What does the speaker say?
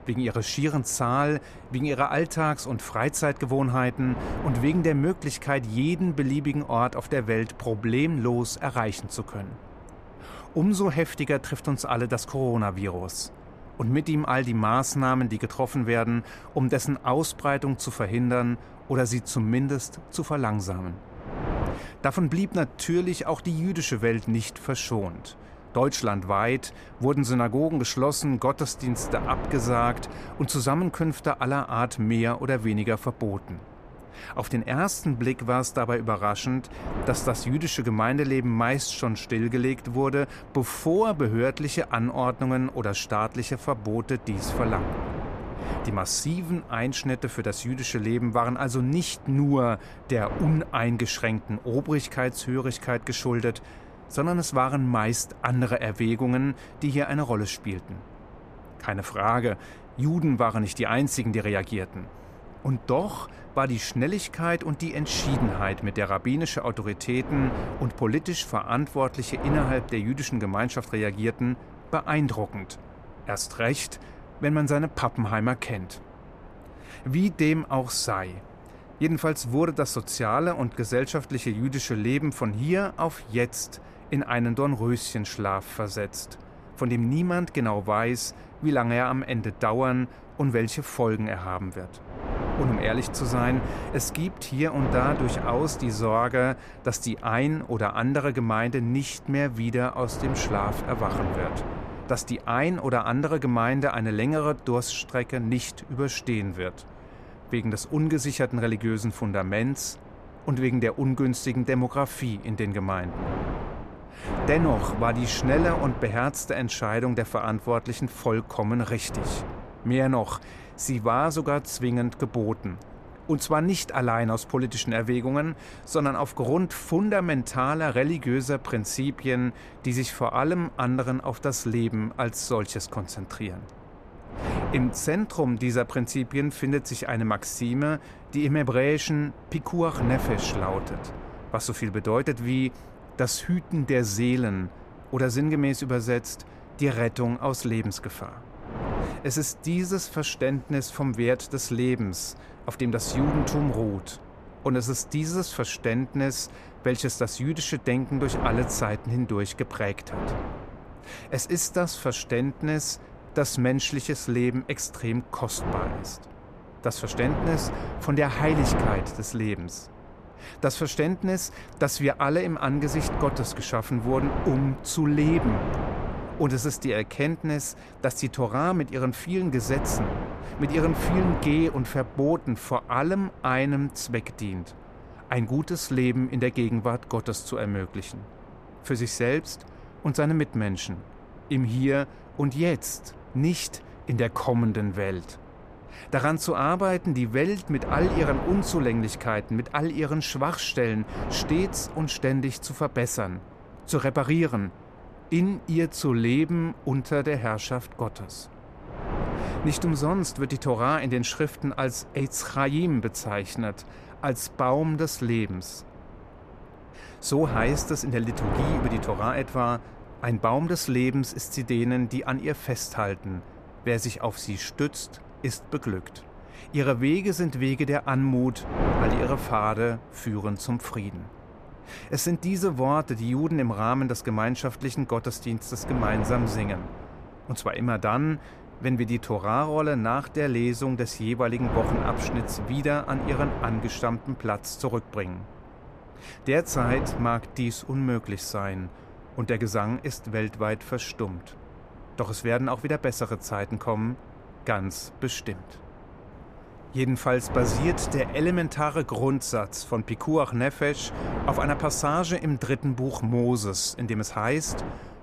wegen ihrer schieren Zahl, wegen ihrer Alltags- und Freizeitgewohnheiten und wegen der Möglichkeit, jeden beliebigen Ort auf der Welt problemlos erreichen zu können. Umso heftiger trifft uns alle das Coronavirus. Und mit ihm all die Maßnahmen, die getroffen werden, um dessen Ausbreitung zu verhindern oder sie zumindest zu verlangsamen. Davon blieb natürlich auch die jüdische Welt nicht verschont. Deutschlandweit wurden Synagogen geschlossen, Gottesdienste abgesagt und Zusammenkünfte aller Art mehr oder weniger verboten. Auf den ersten Blick war es dabei überraschend, dass das jüdische Gemeindeleben meist schon stillgelegt wurde, bevor behördliche Anordnungen oder staatliche Verbote dies verlangten. Die massiven Einschnitte für das jüdische Leben waren also nicht nur der uneingeschränkten Obrigkeitshörigkeit geschuldet, sondern es waren meist andere Erwägungen, die hier eine Rolle spielten. Keine Frage, Juden waren nicht die einzigen, die reagierten. Und doch war die Schnelligkeit und die Entschiedenheit, mit der rabbinische Autoritäten und politisch Verantwortliche innerhalb der jüdischen Gemeinschaft reagierten, beeindruckend, erst recht, wenn man seine Pappenheimer kennt. Wie dem auch sei, jedenfalls wurde das soziale und gesellschaftliche jüdische Leben von hier auf jetzt in einen Dornröschenschlaf versetzt, von dem niemand genau weiß, wie lange er am Ende dauern und welche Folgen er haben wird. Und um ehrlich zu sein, es gibt hier und da durchaus die Sorge, dass die ein oder andere Gemeinde nicht mehr wieder aus dem Schlaf erwachen wird, dass die ein oder andere Gemeinde eine längere Durststrecke nicht überstehen wird, wegen des ungesicherten religiösen Fundaments und wegen der ungünstigen Demografie in den Gemeinden. Dennoch war die schnelle und beherzte Entscheidung der Verantwortlichen vollkommen richtig. Mehr noch, sie war sogar zwingend geboten. Und zwar nicht allein aus politischen Erwägungen, sondern aufgrund fundamentaler religiöser Prinzipien, die sich vor allem anderen auf das Leben als solches konzentrieren. Im Zentrum dieser Prinzipien findet sich eine Maxime, die im Hebräischen Pikuach Nefesh lautet, was so viel bedeutet wie das Hüten der Seelen oder sinngemäß übersetzt die Rettung aus Lebensgefahr. Es ist dieses Verständnis vom Wert des Lebens, auf dem das Judentum ruht, und es ist dieses Verständnis, welches das jüdische Denken durch alle Zeiten hindurch geprägt hat. Es ist das Verständnis, dass menschliches Leben extrem kostbar ist, das Verständnis von der Heiligkeit des Lebens, das Verständnis, dass wir alle im Angesicht Gottes geschaffen wurden, um zu leben. Und es ist die Erkenntnis, dass die Torah mit ihren vielen Gesetzen, mit ihren vielen Geh und Verboten vor allem einem Zweck dient, ein gutes Leben in der Gegenwart Gottes zu ermöglichen, für sich selbst und seine Mitmenschen, im Hier und jetzt, nicht in der kommenden Welt. Daran zu arbeiten, die Welt mit all ihren Unzulänglichkeiten, mit all ihren Schwachstellen stets und ständig zu verbessern, zu reparieren, in ihr zu leben unter der Herrschaft Gottes. Nicht umsonst wird die Torah in den Schriften als Eitzchhaim bezeichnet, als Baum des Lebens. So heißt es in der Liturgie über die Tora etwa: Ein Baum des Lebens ist sie denen, die an ihr festhalten, wer sich auf sie stützt, ist beglückt. Ihre Wege sind Wege der Anmut, all ihre Pfade führen zum Frieden. Es sind diese Worte, die Juden im Rahmen des gemeinschaftlichen Gottesdienstes gemeinsam singen, und zwar immer dann, wenn wir die Torarrolle nach der Lesung des jeweiligen Wochenabschnitts wieder an ihren angestammten Platz zurückbringen. Derzeit mag dies unmöglich sein, und der Gesang ist weltweit verstummt. Doch es werden auch wieder bessere Zeiten kommen, ganz bestimmt. Jedenfalls basiert der elementare Grundsatz von Pikuach Nefesh auf einer Passage im dritten Buch Moses, in dem es heißt,